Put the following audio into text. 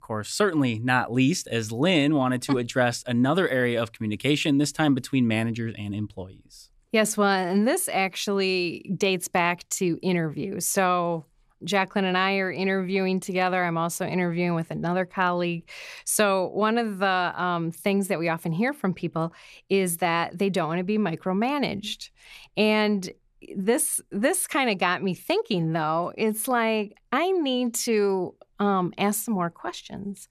course certainly not least as lynn wanted to address another area of communication this time between managers and employees yes well and this actually dates back to interviews so jacqueline and i are interviewing together i'm also interviewing with another colleague so one of the um, things that we often hear from people is that they don't want to be micromanaged and this this kind of got me thinking, though. It's like I need to um, ask some more questions